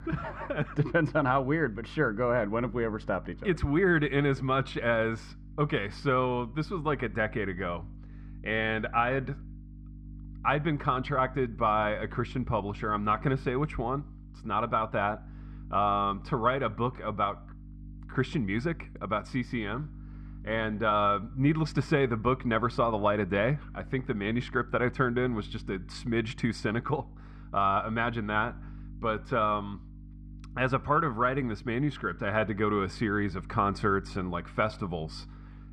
it depends on how weird but sure go ahead when have we ever stopped each other it's weird in as much as okay so this was like a decade ago and i I'd, I'd been contracted by a christian publisher i'm not going to say which one it's not about that um, to write a book about christian music about ccm and uh needless to say, the book never saw the light of day. I think the manuscript that I turned in was just a smidge too cynical. Uh, imagine that, but um as a part of writing this manuscript, I had to go to a series of concerts and like festivals,